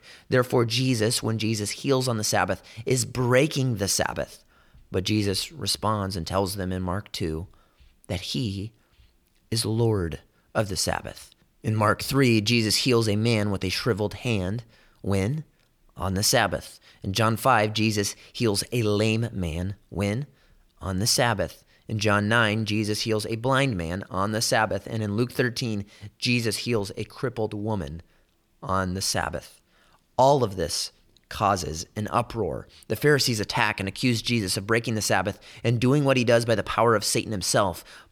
Therefore, Jesus, when Jesus heals on the Sabbath, is breaking the Sabbath. But Jesus responds and tells them in Mark 2 that he is Lord of the Sabbath. In Mark 3, Jesus heals a man with a shriveled hand when. On the Sabbath. In John 5, Jesus heals a lame man when? On the Sabbath. In John 9, Jesus heals a blind man on the Sabbath. And in Luke 13, Jesus heals a crippled woman on the Sabbath. All of this causes an uproar. The Pharisees attack and accuse Jesus of breaking the Sabbath and doing what he does by the power of Satan himself.